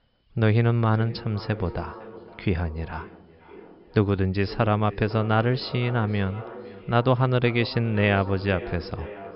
너희는 많은 참새보다 귀하니라 누구든지 사람 앞에서 나를 시인하면 나도 하늘에 계신 내 아버지 앞에서